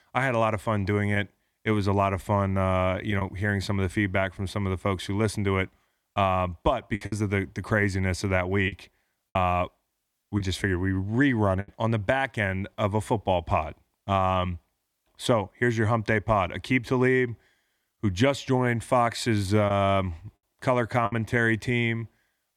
I had a lot of fun doing it. It was a lot of fun, uh, you know, hearing some of the feedback from some of the folks who listened to it. Uh, but because of the, the craziness of that week, uh, we just figured we would rerun it on the back end of a football pod. Um, so here's your Hump Day Pod. Akib Talib, who just joined Fox's uh, color commentary team,